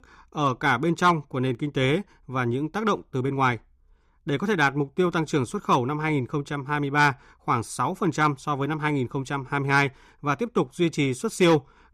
ở cả bên trong của nền kinh tế và những tác động từ bên ngoài để có thể đạt mục tiêu tăng trưởng xuất khẩu năm 2023 khoảng 6% so với năm 2022 và tiếp tục duy trì xuất siêu,